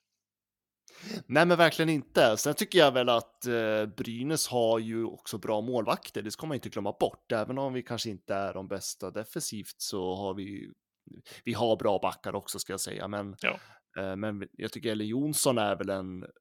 Nej, men verkligen inte. Sen tycker jag väl att Brynäs har ju också bra målvakter. Det ska man inte glömma bort. Även om vi kanske inte är de bästa defensivt så har vi ju vi har bra backar också ska jag säga, men, ja. men jag tycker Ellen Jonsson är väl en